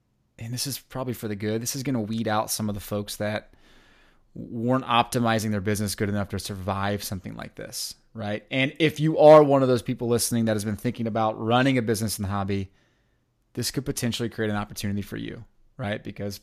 and this is probably for the good. This is going to weed out some of the folks that weren't optimizing their business good enough to survive something like this right and if you are one of those people listening that has been thinking about running a business in the hobby this could potentially create an opportunity for you right because